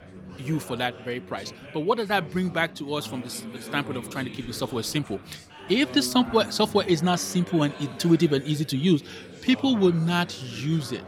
you for that very price. But what does that bring back to us from this standpoint of trying to keep the software simple? If the software software is not simple and intuitive and easy to use, people will not use it.